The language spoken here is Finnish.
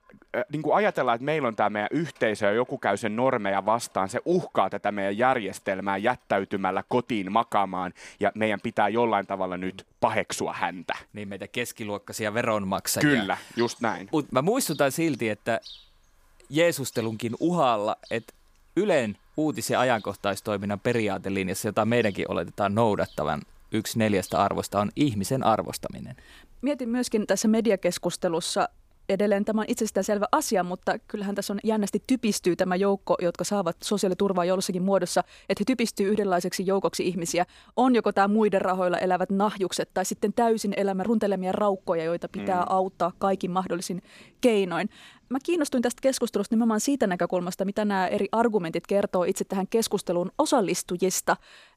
äh, niin kuin ajatellaan, että meillä on tämä meidän yhteisö ja joku käy sen normeja vastaan. Se uhkaa tätä meidän järjestelmää jättäytymällä kotiin makaamaan ja meidän pitää jollain tavalla nyt paheksua häntä. Niin, meitä keskiluokkaisia veronmaksajia. Kyllä, just näin. Mut mä muistutan silti, että Jeesustelunkin uhalla, että yleen uutisen ajankohtaistoiminnan periaatelinjassa, jota meidänkin oletetaan noudattavan, yksi neljästä arvosta on ihmisen arvostaminen. Mietin myöskin tässä mediakeskustelussa edelleen, tämä on itsestäänselvä asia, mutta kyllähän tässä on jännästi typistyy tämä joukko, jotka saavat sosiaaliturvaa jollakin muodossa, että he typistyy yhdenlaiseksi joukoksi ihmisiä. On joko tämä muiden rahoilla elävät nahjukset tai sitten täysin elämän runtelemia raukkoja, joita pitää mm. auttaa kaikin mahdollisin keinoin mä kiinnostuin tästä keskustelusta nimenomaan siitä näkökulmasta, mitä nämä eri argumentit kertoo itse tähän keskusteluun osallistujista,